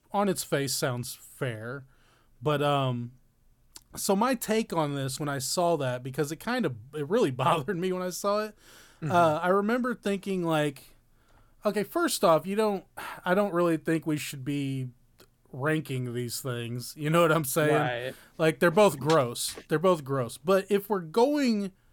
on its face sounds fair. But um so my take on this when i saw that because it kind of it really bothered me when i saw it mm-hmm. uh, i remember thinking like okay first off you don't i don't really think we should be ranking these things you know what i'm saying right. like they're both gross they're both gross but if we're going